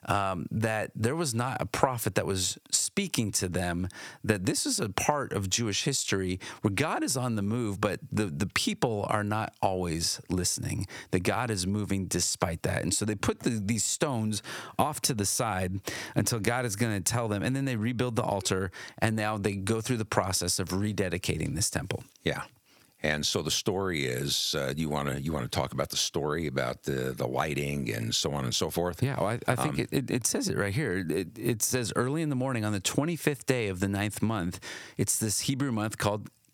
Um, that there was not a prophet that was speaking to them that this is a part of Jewish history where God is on the move, but the the people are not always listening. that God is moving despite that. And so they put the, these stones off to the side until God is going to tell them and then they rebuild the altar and now they go through the process of rededicating this temple. Yeah. And so the story is, do uh, you want to you talk about the story about the, the lighting and so on and so forth? Yeah, well, I, I think um, it, it, it says it right here. It, it says, early in the morning on the 25th day of the ninth month, it's this Hebrew month called